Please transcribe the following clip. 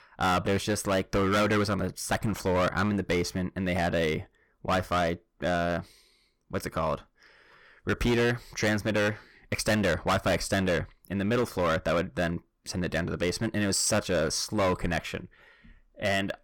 Uh, but it was just like the router was on the second floor. I'm in the basement, and they had a Wi-Fi. Uh, what's it called? Repeater, transmitter, extender, Wi-Fi extender in the middle floor that would then send it down to the basement. And it was such a slow connection. And